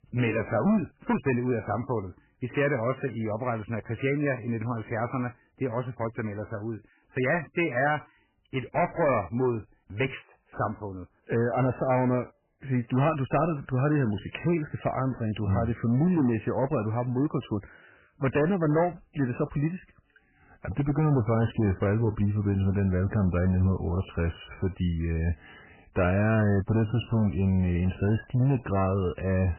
melder sig ud, fuldstændig ud af samfundet. Vi ser det også i oprettelsen af Christiania i 1970'erne. Det er også folk, der melder sig ud. Så ja, det er et oprør mod vækstsamfundet. samfundet. Anders Agner, du har, du, startede, du har det her musikalske forandring, du mm. har det familiemæssige oprør, du har modkulturen. Hvordan og hvornår bliver det så politisk? Jamen, det begynder det faktisk for alvor at blive i forbindelse med den valgkamp, der er i 1968, fordi øh, der er på det tidspunkt en, en stadig stigende grad af